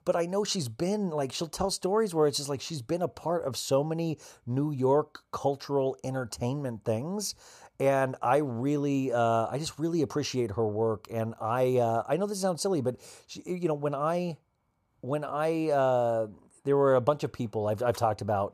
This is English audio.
but i know she's been like she'll tell stories where it's just like she's been a part of so many new york cultural entertainment things and i really uh i just really appreciate her work and i uh i know this sounds silly but she you know when i when i uh there were a bunch of people I've, I've talked about,